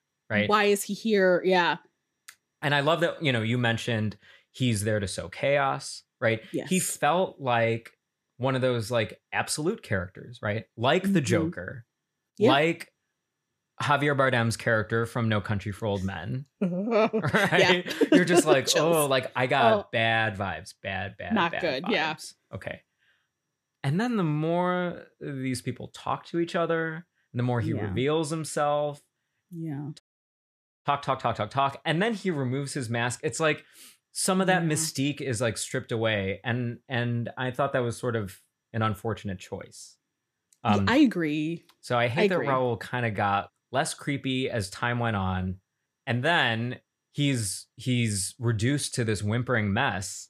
Right. Why is he here? Yeah. And I love that, you know, you mentioned he's there to sow chaos, right? Yes. He felt like one of those like absolute characters, right? Like mm-hmm. the Joker, yeah. like Javier Bardem's character from No Country for Old Men. right. Yeah. You're just like, oh, like, I got oh, bad vibes, bad, bad, Not bad vibes. Not good. Yeah. Okay. And then the more these people talk to each other, the more he yeah. reveals himself, yeah, talk, talk, talk, talk, talk, And then he removes his mask. It's like some of that yeah. mystique is like stripped away and And I thought that was sort of an unfortunate choice. Um, yeah, I agree. so I hate I that Raul kind of got less creepy as time went on, and then he's he's reduced to this whimpering mess